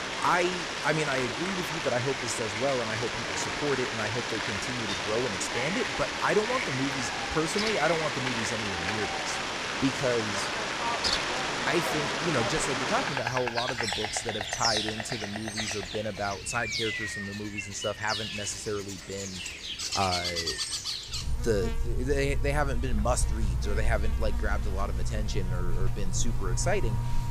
i i mean i agree with you that i hope this does well and i hope people support it and i hope they continue to grow and expand it but i don't want the movies personally i don't want the movies anywhere near this because I think, you know, just like you're talking about how a lot of the books that have tied into the movies or been about side characters from the movies and stuff haven't necessarily been uh the they, they haven't been must reads or they haven't like grabbed a lot of attention or or been super exciting.